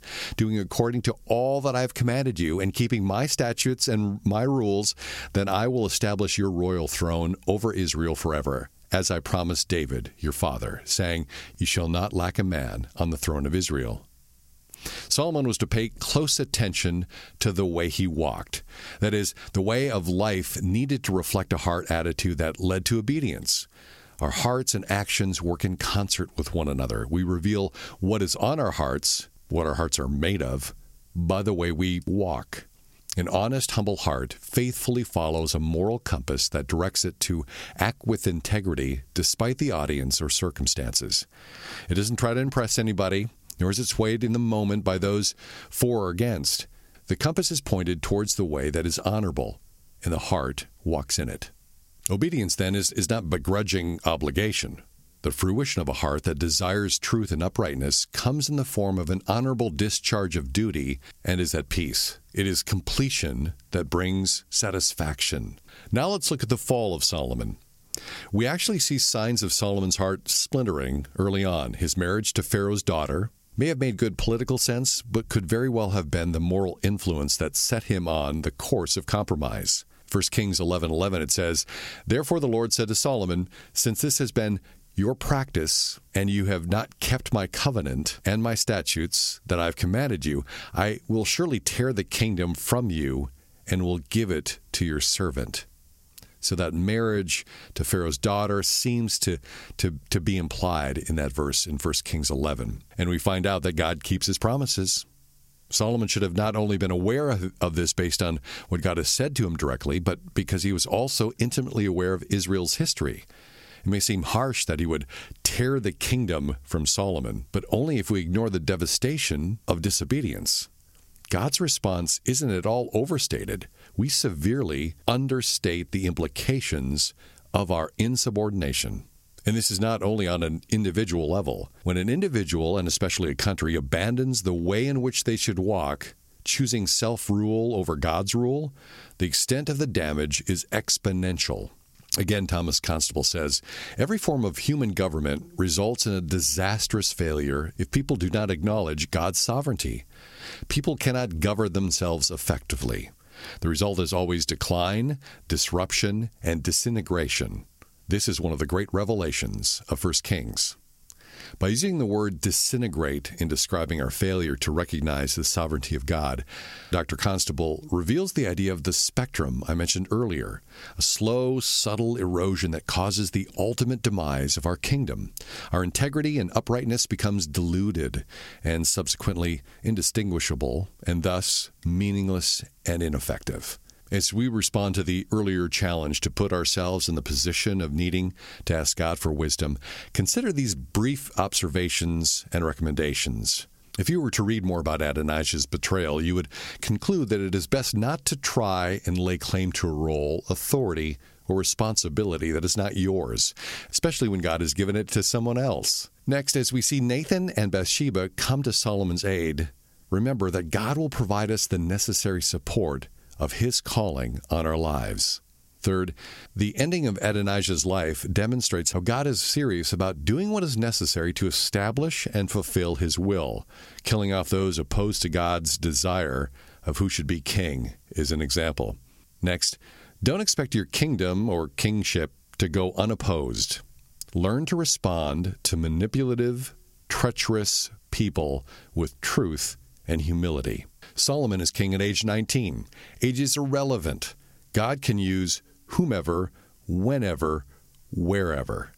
doing according to all that I have commanded you, and keeping my statutes and my rules, then I will establish your royal throne over Israel forever, as I promised David your father, saying, You shall not lack a man on the throne of Israel. Solomon was to pay close attention to the way he walked. That is, the way of life needed to reflect a heart attitude that led to obedience. Our hearts and actions work in concert with one another. We reveal what is on our hearts, what our hearts are made of, by the way we walk. An honest, humble heart faithfully follows a moral compass that directs it to act with integrity despite the audience or circumstances. It doesn't try to impress anybody, nor is it swayed in the moment by those for or against. The compass is pointed towards the way that is honorable, and the heart walks in it. Obedience, then, is, is not begrudging obligation. The fruition of a heart that desires truth and uprightness comes in the form of an honorable discharge of duty and is at peace. It is completion that brings satisfaction. Now let's look at the fall of Solomon. We actually see signs of Solomon's heart splintering early on, his marriage to Pharaoh's daughter may have made good political sense but could very well have been the moral influence that set him on the course of compromise. First kings 11:11 11, 11, it says, therefore the lord said to solomon, since this has been your practice and you have not kept my covenant and my statutes that i've commanded you, i will surely tear the kingdom from you and will give it to your servant so that marriage to Pharaoh's daughter seems to, to, to be implied in that verse in First Kings 11. And we find out that God keeps His promises. Solomon should have not only been aware of this based on what God has said to him directly, but because he was also intimately aware of Israel's history. It may seem harsh that he would tear the kingdom from Solomon, but only if we ignore the devastation of disobedience. God's response isn't at all overstated? We severely understate the implications of our insubordination. And this is not only on an individual level. When an individual, and especially a country, abandons the way in which they should walk, choosing self rule over God's rule, the extent of the damage is exponential. Again, Thomas Constable says every form of human government results in a disastrous failure if people do not acknowledge God's sovereignty. People cannot govern themselves effectively. The result is always decline, disruption and disintegration. This is one of the great revelations of First Kings. By using the word disintegrate in describing our failure to recognize the sovereignty of God, Dr. Constable reveals the idea of the spectrum I mentioned earlier, a slow, subtle erosion that causes the ultimate demise of our kingdom. Our integrity and uprightness becomes diluted and subsequently indistinguishable and thus meaningless. And ineffective. As we respond to the earlier challenge to put ourselves in the position of needing to ask God for wisdom, consider these brief observations and recommendations. If you were to read more about Adonijah's betrayal, you would conclude that it is best not to try and lay claim to a role, authority, or responsibility that is not yours, especially when God has given it to someone else. Next, as we see Nathan and Bathsheba come to Solomon's aid, Remember that God will provide us the necessary support of his calling on our lives. Third, the ending of Adonijah's life demonstrates how God is serious about doing what is necessary to establish and fulfill his will. Killing off those opposed to God's desire of who should be king is an example. Next, don't expect your kingdom or kingship to go unopposed. Learn to respond to manipulative, treacherous people with truth. And humility. Solomon is king at age 19. Age is irrelevant. God can use whomever, whenever, wherever.